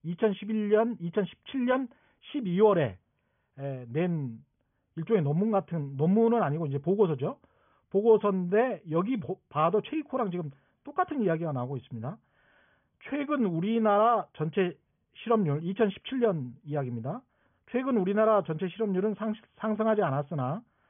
2011년 2017년 12월에 낸 일종의 논문 같은 논문은 아니고 이제 보고서죠. 보고서인데 여기 봐도 최코랑 지금 똑같은 이야기가 나오고 있습니다. 최근 우리나라 전체 실업률 2017년 이야기입니다. 최근 우리나라 전체 실업률은 상승하지 않았으나